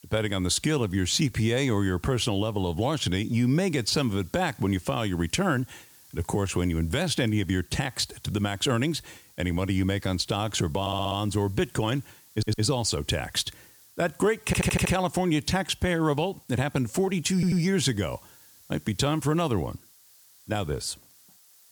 depending on the skill of your CPA or your personal level of larceny you may get some of it back when you file your return and of course when you invest any of your tax to the max earnings any money you make on stocks or bonds or bitcoin is also taxed that great california taxpayer revolt that happened 42 years ago might be time for another one. Now, this.